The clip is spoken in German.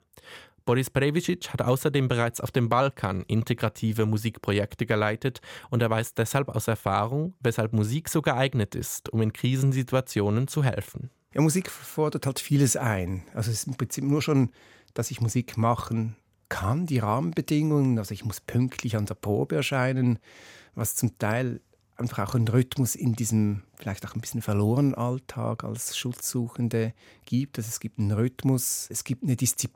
boris previsic hat außerdem bereits auf dem balkan integrative musikprojekte geleitet und er weiß deshalb aus erfahrung weshalb musik so geeignet ist um in krisensituationen zu helfen ja, musik fordert halt vieles ein also es ist im prinzip nur schon dass ich musik machen kann die Rahmenbedingungen, also ich muss pünktlich an der Probe erscheinen, was zum Teil. Einfach auch einen Rhythmus in diesem, vielleicht auch ein bisschen verlorenen Alltag als Schutzsuchende gibt. Also es gibt einen Rhythmus, es gibt eine